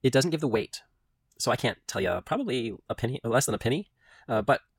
it doesn't give the weight so i can't tell you probably a penny less than a penny uh, but